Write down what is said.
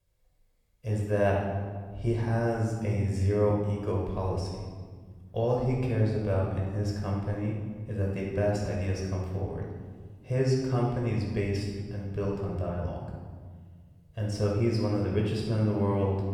is that he has a zero ego policy. All he cares about in his company is that the best ideas come forward. His company is based and built on dialogue. And so he's one of the richest men in the world,